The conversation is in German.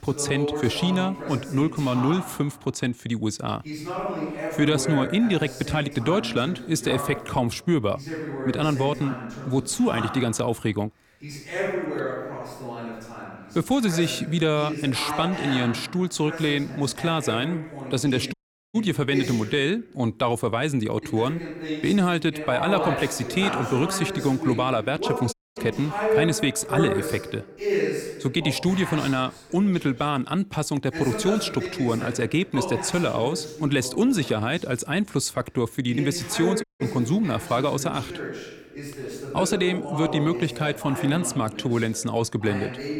Prozent für China und 0,05 Prozent für die USA. Für das nur indirekt beteiligte Deutschland ist der Effekt kaum spürbar. Mit anderen Worten, wozu eigentlich die ganze Aufregung? Bevor Sie sich wieder entspannt in Ihren Stuhl zurücklehnen, muss klar sein, das in der Studie verwendete Modell, und darauf verweisen die Autoren, beinhaltet bei aller Komplexität und Berücksichtigung globaler Wertschöpfungsketten keineswegs alle Effekte. So geht die Studie von einer unmittelbaren Anpassung der Produktionsstrukturen als Ergebnis der Zölle aus und lässt Unsicherheit als Einflussfaktor für die Investitions- und Konsumnachfrage außer Acht. Außerdem wird die Möglichkeit von Finanzmarktturbulenzen ausgeblendet